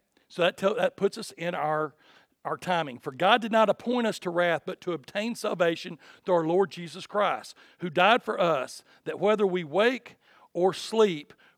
so that t- that puts us in our our timing. For God did not appoint us to wrath, but to obtain salvation through our Lord Jesus Christ, who died for us. That whether we wake or sleep,